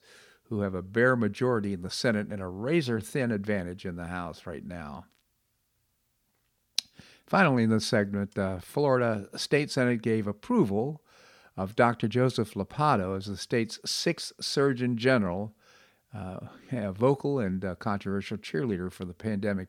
who have a bare majority in the Senate and a razor-thin advantage in the House right now. Finally, in this segment, the uh, Florida State Senate gave approval of Dr. Joseph Lapato as the state's sixth Surgeon General. Uh, yeah, a vocal and uh, controversial cheerleader for the